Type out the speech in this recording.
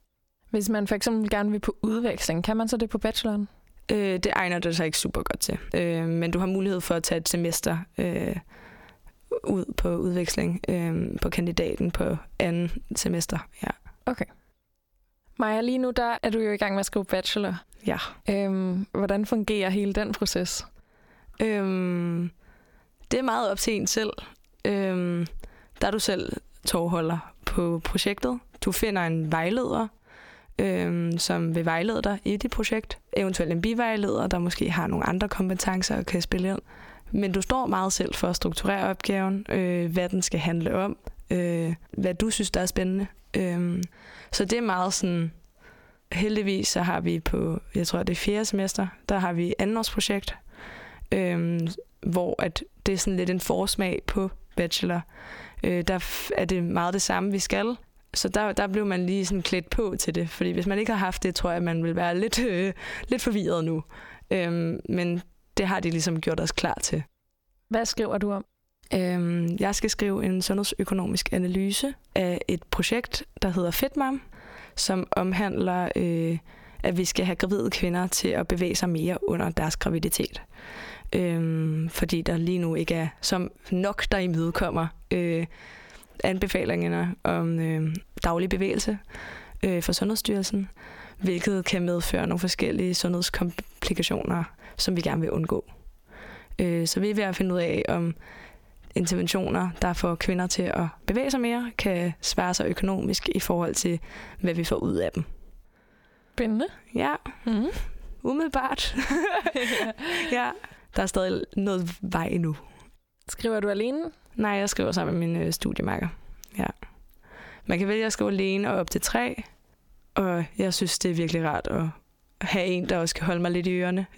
Hvis man fx gerne vil på udveksling, kan man så det på bacheloren? Øh, det egner du sig ikke super godt til, øh, men du har mulighed for at tage et semester øh, ud på udveksling øh, på kandidaten på anden semester. Ja. Okay. Maja, lige nu der er du jo i gang med at skrive bachelor. Ja. Øh, hvordan fungerer hele den proces? Øh, det er meget op til en selv. Øh, der er du selv tårholder på projektet, du finder en vejleder, øh, som vil vejlede dig i dit projekt. Eventuelt en bivejleder, der måske har nogle andre kompetencer og kan spille ind. Men du står meget selv for at strukturere opgaven. Øh, hvad den skal handle om. Øh, hvad du synes, der er spændende. Øh, så det er meget sådan... Heldigvis så har vi på, jeg tror, det er fjerde semester, der har vi andenårsprojekt. Øh, hvor at det er sådan lidt en forsmag på bachelor. Øh, der er det meget det samme, vi skal så der, der blev man lige sådan klædt på til det. Fordi hvis man ikke har haft det, tror jeg, at man vil være lidt, øh, lidt forvirret nu. Øhm, men det har de ligesom gjort os klar til. Hvad skriver du om? Øhm, jeg skal skrive en sundhedsøkonomisk analyse af et projekt, der hedder FEDMAM, som omhandler, øh, at vi skal have gravide kvinder til at bevæge sig mere under deres graviditet. Øhm, fordi der lige nu ikke er som nok, der imødekommer øh, anbefalingerne om... Øh, daglig bevægelse for Sundhedsstyrelsen, hvilket kan medføre nogle forskellige sundhedskomplikationer, som vi gerne vil undgå. Så vi er ved at finde ud af, om interventioner, der får kvinder til at bevæge sig mere, kan svare sig økonomisk i forhold til, hvad vi får ud af dem. Binde? Ja. Mm-hmm. Umiddelbart? ja, der er stadig noget vej nu. Skriver du alene? Nej, jeg skriver sammen med min studiemakker. Ja. Man kan vælge at skrive alene og op til tre, og jeg synes, det er virkelig rart at have en, der også kan holde mig lidt i ørerne.